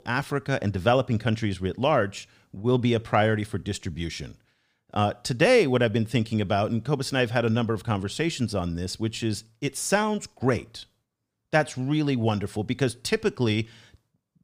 Africa and developing countries writ large will be a priority for distribution. Uh, today, what I've been thinking about, and Cobus and I have had a number of conversations on this, which is it sounds great. That's really wonderful because typically